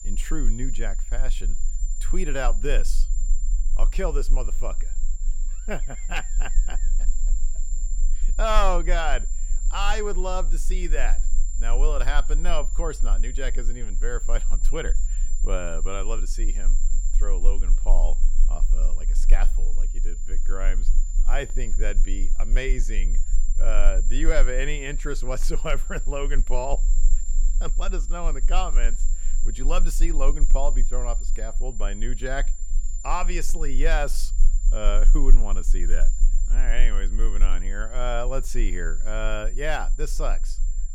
in true New Jack fashion, Tweeted out this I'll kill this motherfucker. oh, God, I would love to see that. Now, will it happen? No, of course not. New Jack isn't even verified on Twitter, but, but I'd love to see him throw Logan Paul off uh, like a scaffold, like he did Vic Grimes. I think that'd be amazing. Uh, do you have any interest whatsoever in Logan Paul? Let us know in the comments. Would you love to see Logan Paul be thrown off a scaffold by New Jack? Obviously, yes. Uh, who wouldn't want to see that? All right, anyways, moving on here. Uh, let's see here. Uh, yeah, this sucks.